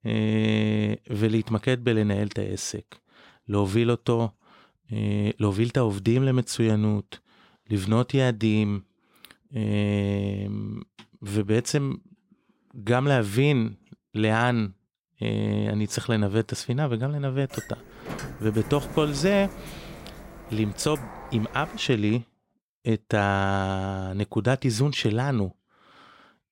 ולהתמקד בלנהל את העסק, להוביל אותו, להוביל את העובדים למצוינות, לבנות יעדים, ובעצם גם להבין לאן אה, אני צריך לנווט את הספינה וגם לנווט אותה. ובתוך כל זה למצוא עם אבא שלי את הנקודת איזון שלנו,